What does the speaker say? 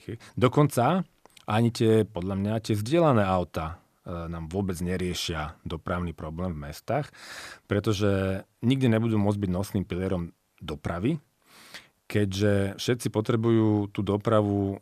Dokonca ani tie podľa mňa tie vzdielané auta nám vôbec neriešia dopravný problém v mestách, pretože nikdy nebudú môcť byť nosným pilierom dopravy, keďže všetci potrebujú tú dopravu